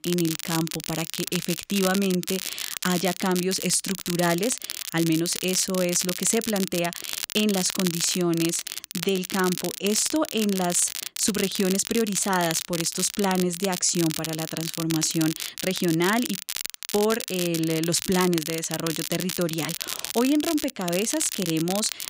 en el campo para que efectivamente haya cambios estructurales, al menos eso es lo que se plantea en las condiciones del campo. Esto en las subregiones priorizadas por estos planes de acción para la transformación regional y por el, los planes de desarrollo territorial. Hoy en Rompecabezas queremos